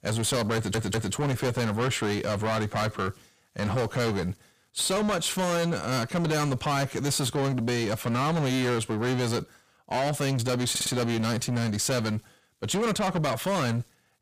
as we celebrate the 25th anniversary of Roddy Piper and Hulk Hogan. So much fun uh, coming down the pike. This is going to be a phenomenal year as we revisit all things WCW 1997. But you want to talk about fun?